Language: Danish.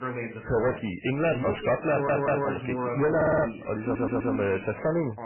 køre rundt i England og Skotland, og måske til Irland, og ligesom øh, tage sådan en